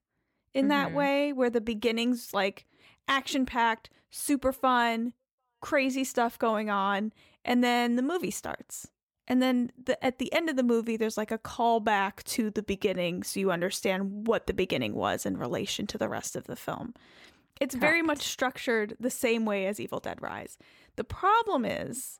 In that mm-hmm. way, where the beginnings like action-packed, super fun, crazy stuff going on, and then the movie starts, and then the, at the end of the movie, there's like a callback to the beginning, so you understand what the beginning was in relation to the rest of the film. It's Correct. very much structured the same way as Evil Dead Rise. The problem is,